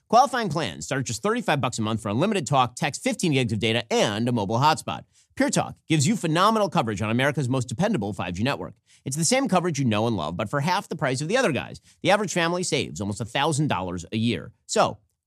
qualifying plans start at just 35 bucks a month for unlimited talk text 15 gigs of data and a mobile hotspot Pure Talk gives you phenomenal coverage on America's most dependable 5G network. It's the same coverage you know and love, but for half the price of the other guys. The average family saves almost $1,000 a year. So,